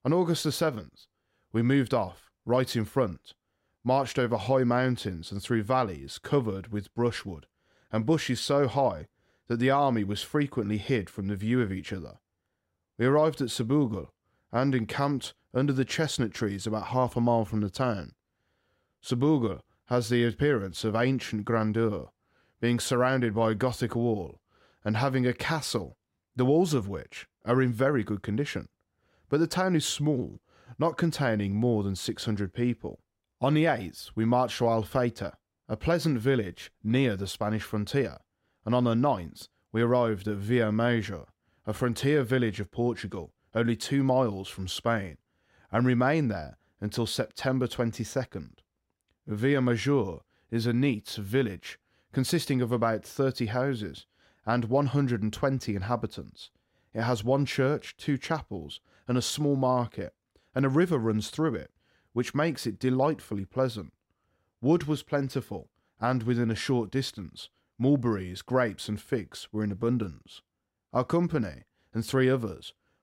On August the seventh, we moved off right in front, marched over high mountains and through valleys covered with brushwood, and bushes so high that the army was frequently hid from the view of each other. We arrived at Cebugal and encamped under the chestnut trees about half a mile from the town. Sabugal has the appearance of ancient grandeur, being surrounded by a Gothic wall and having a castle, the walls of which are in very good condition. But the town is small, not containing more than 600 people. On the 8th, we marched to Alfeita, a pleasant village near the Spanish frontier, and on the 9th, we arrived at Villa Major a frontier village of Portugal, only two miles from Spain, and remained there until September 22nd. Via Major is a neat village, consisting of about 30 houses and 120 inhabitants. It has one church, two chapels, and a small market, and a river runs through it, which makes it delightfully pleasant. Wood was plentiful, and within a short distance, mulberries, grapes, and figs were in abundance our company, and three others,